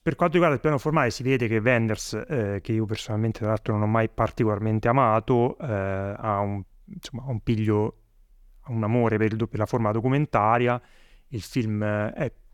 Per quanto riguarda il piano formale, si vede che Venders, eh, che io personalmente tra l'altro non ho mai particolarmente amato, eh, ha un ha un piglio, ha un amore per, il, per la forma documentaria il film è